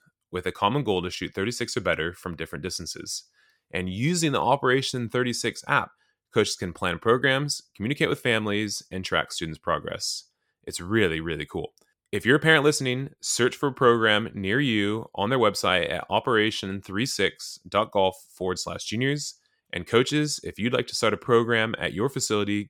with a common goal to shoot 36 or better from different distances and using the operation 36 app coaches can plan programs communicate with families and track students progress it's really really cool if you're a parent listening search for a program near you on their website at operation36.golf forward slash juniors and coaches if you'd like to start a program at your facility